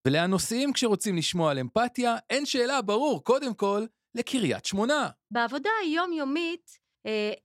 ולאן נוסעים כשרוצים לשמוע על אמפתיה, אין שאלה, ברור, קודם כל, לקריית שמונה. בעבודה היומיומית,